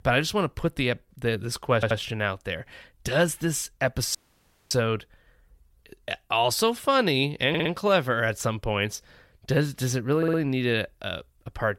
but I just want to put the, the this question out there does this episode also funny and clever at some points does does it really need a, a, a part